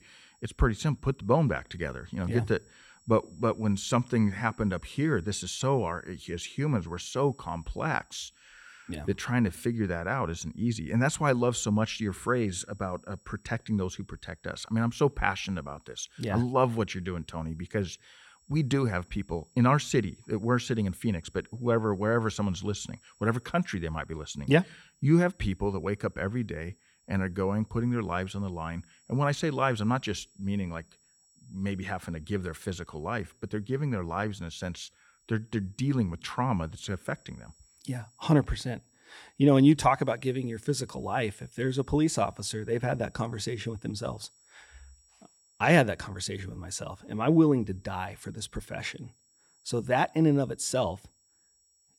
it's pretty simple. Put the bone back together, you know. Yeah. Get the, But but when something happened up here, this is so our as humans we're so complex yeah. that trying to figure that out isn't easy. And that's why I love so much your phrase about uh, protecting those who protect us. I mean, I'm so passionate about this. Yeah. I love what you're doing, Tony, because we do have people in our city that we're sitting in Phoenix, but whoever, wherever someone's listening, whatever country they might be listening, yeah, you have people that wake up every day. And are going putting their lives on the line, and when I say lives, I'm not just meaning like maybe having to give their physical life, but they're giving their lives in a sense they're they're dealing with trauma that's affecting them. Yeah, hundred percent. You know, when you talk about giving your physical life, if there's a police officer, they've had that conversation with themselves. I had that conversation with myself: Am I willing to die for this profession? So that in and of itself